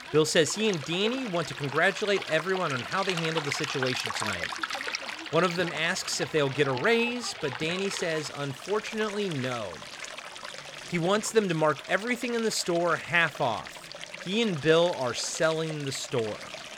bill says he and danny want to congratulate everyone on how they handled the situation tonight one of them asks if they'll get a raise but danny says unfortunately no he wants them to mark everything in the store half off he and bill are selling the store